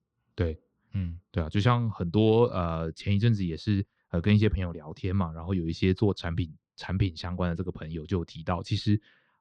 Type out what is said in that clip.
对，嗯，对啊，就像很多呃前一阵子也是呃跟一些朋友聊天嘛，然后有一些做产品产品相关的这个朋友就提到，其实